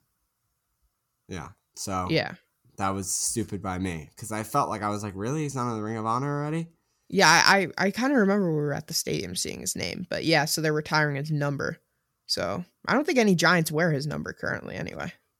Yeah. So, yeah, that was stupid by me because I felt like I was like, really? He's not in the Ring of Honor already? Yeah, I, I, I kind of remember we were at the stadium seeing his name. But yeah, so they're retiring his number. So I don't think any Giants wear his number currently anyway